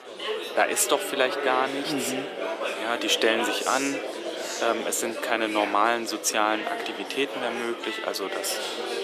Da ist doch vielleicht gar nichts. Mhm. Ja, die stellen sich an. Ähm, es sind keine normalen sozialen Aktivitäten mehr möglich. Also das